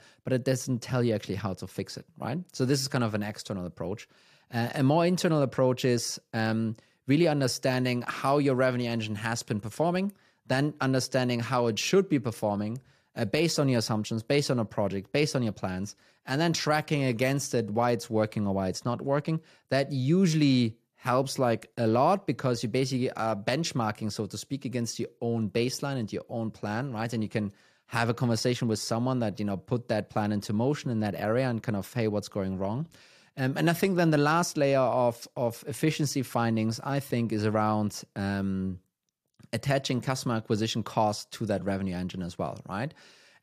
but it doesn't tell you actually how to fix it, right? So this is kind of an external approach. Uh, a more internal approach is um, really understanding how your revenue engine has been performing, then understanding how it should be performing. Uh, based on your assumptions, based on a project, based on your plans, and then tracking against it why it's working or why it's not working, that usually helps like a lot because you basically are benchmarking, so to speak, against your own baseline and your own plan, right? And you can have a conversation with someone that you know put that plan into motion in that area and kind of hey, what's going wrong? Um, and I think then the last layer of of efficiency findings I think is around. Um, Attaching customer acquisition costs to that revenue engine as well, right?